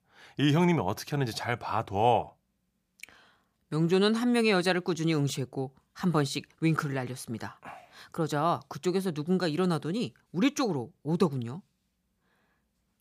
이 형님이 어떻게 하는지잘 봐둬. 명조는 한 명의 여자를 꾸준히 응시했고 한 번씩 윙크를 날렸습니다. 그러자 그쪽에서 누군가 일어나더니 우리 쪽으로 오더군요.